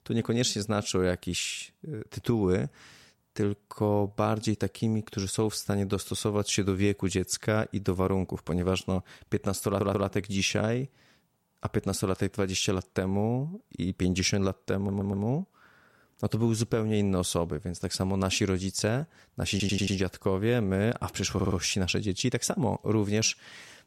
to niekoniecznie znaczy jakieś tytuły, tylko bardziej takimi, którzy są w stanie dostosować się do wieku dziecka i do warunków, ponieważ no, 15-latek dzisiaj, a 15-latek 20 lat temu i 50 lat temu. No to były zupełnie inne osoby, więc tak samo nasi rodzice, nasi dziadkowie, my, a w przyszłości nasze dzieci, tak samo również